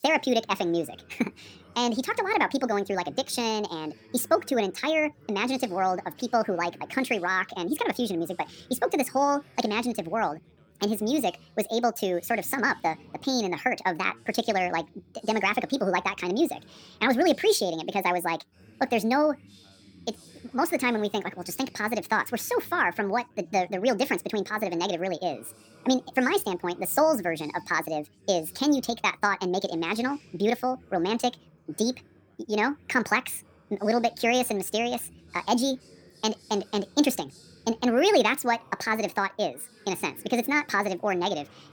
therapeutic effing music and he talked a lot about people going through like addiction and he spoke to an entire imaginative world of people who like like country rock and he's kind of a fusion of music but he spoke to this whole like imaginative world and his music was able to sort of sum up the the pain and the hurt of that particular like d- demographic of people who like that kind of music and i was really appreciating it because i was like look there's no it most of the time when we think like well just think positive thoughts we're so far from what the the the real difference between positive and negative really is i mean from my standpoint the soul's version of positive is can you take that thought and make it imaginal, beautiful, romantic, deep, you know, complex, a little bit curious and mysterious, uh, edgy and and and interesting. And and really that's what a positive thought is in a sense because it's not positive or negative,